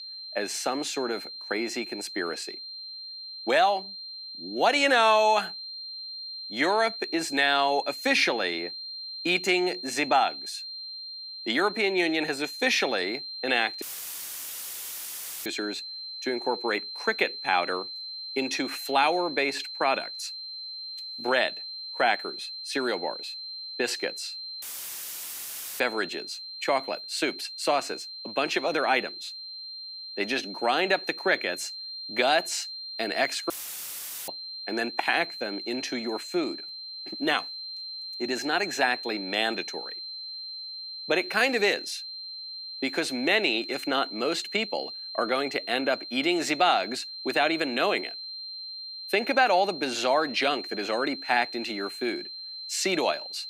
as some sort of crazy conspiracy well what do you know europe is now officially eating ze bugs the european union has officially enacted producers to incorporate cricket powder into flour based products bread crackers cereal bars biscuits beverages chocolate soups sauces a bunch of other items they just grind up the crickets, guts and excrement and then pack them into your food. Now, it is not exactly mandatory, but it kind of is, because many, if not most people, are going to end up eating zebugs without even knowing it. Think about all the bizarre junk that is already packed into your food. Seed oils,